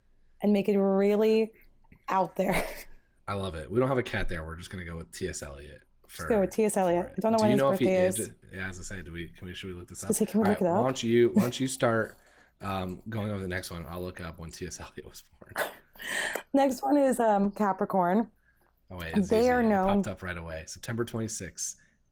and make it really out there. I love it. We don't have a cat there. We're just going to go with T.S. Eliot. Let's go with T.S. Eliot. I don't know Do when his know birthday if he is. Edged, yeah, as I said, we, can we, should we look this up? He, can we All look right, it up? Why don't you, why don't you start um, going over the next one? I'll look up when T.S. Eliot was born. next one is um, Capricorn. Oh, wait. It popped known. up right away. September 26th,